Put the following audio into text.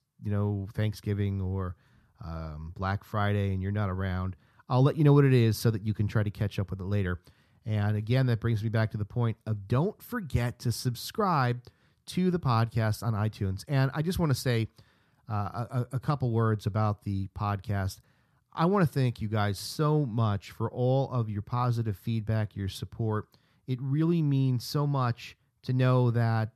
you know Thanksgiving or um, Black Friday, and you're not around, I'll let you know what it is so that you can try to catch up with it later. And again, that brings me back to the point of don't forget to subscribe to the podcast on iTunes. And I just want to say uh, a, a couple words about the podcast i want to thank you guys so much for all of your positive feedback your support it really means so much to know that